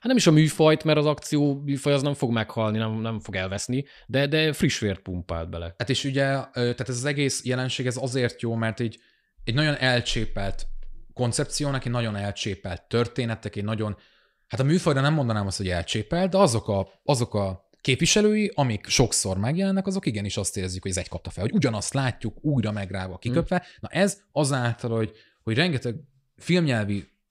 hát nem is a műfajt, mert az akció, műfaj az nem fog meghalni, nem, nem fog elveszni, de, de friss vért pumpált bele. Hát és ugye, tehát ez az egész jelenség ez az azért jó, mert így egy nagyon elcsépelt koncepció neki, nagyon elcsépelt történetek, egy nagyon hát a műfajra nem mondanám azt, hogy elcsépelt, de azok a, azok a képviselői, amik sokszor megjelennek, azok igenis azt érzik, hogy ez egy kapta fel, hogy ugyanazt látjuk újra megráva kiköpve. Na ez azáltal, hogy, hogy rengeteg filmnyelvi